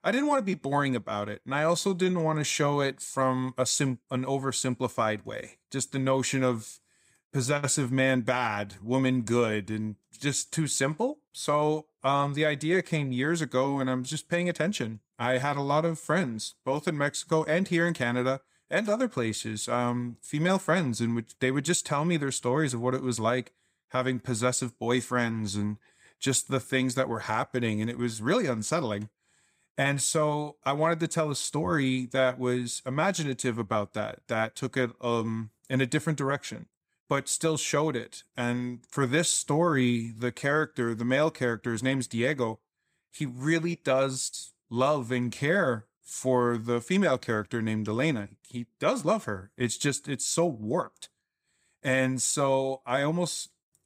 i didn't want to be boring about it and i also didn't want to show it from a sim an oversimplified way just the notion of possessive man bad woman good and just too simple so um the idea came years ago and i'm just paying attention i had a lot of friends both in mexico and here in canada and other places um, female friends and which they would just tell me their stories of what it was like having possessive boyfriends and just the things that were happening and it was really unsettling and so i wanted to tell a story that was imaginative about that that took it um, in a different direction but still showed it and for this story the character the male character his name's diego he really does love and care for the female character named Elena. He does love her. It's just, it's so warped. And so I almost,